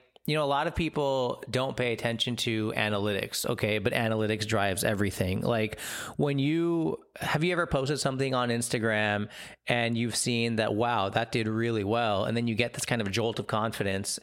you know, a lot of people don't pay attention to analytics. Okay. But analytics drives everything. Like when you, have you ever posted something on Instagram and you've seen that, wow, that did really well? And then you get this kind of jolt of confidence.